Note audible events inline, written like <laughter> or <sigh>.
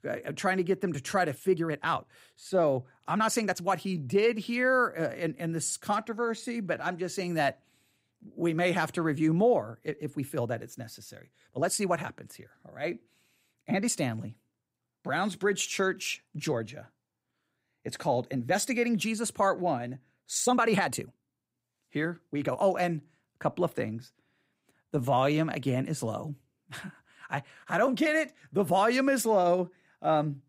I'm trying to get them to try to figure it out. So I'm not saying that's what he did here in, in this controversy, but I'm just saying that we may have to review more if we feel that it's necessary. But let's see what happens here, all right? Andy Stanley, Browns Bridge Church, Georgia. It's called Investigating Jesus Part One. Somebody had to. Here we go. Oh, and a couple of things. The volume again is low. <laughs> I I don't get it. The volume is low. Um,